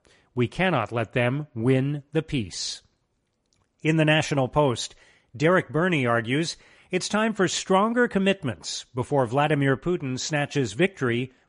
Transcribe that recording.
We cannot let them win the peace. In the National Post, Derek Burney argues it's time for stronger commitments before Vladimir Putin snatches victory